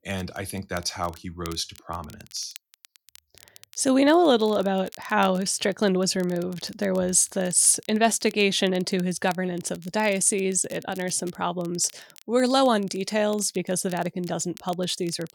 and I think that's how he rose to prominence. So we know a little about how Strickland was removed. There was this investigation into his governance of the diocese. It unearthed some problems. We're low on details because the Vatican doesn't publish these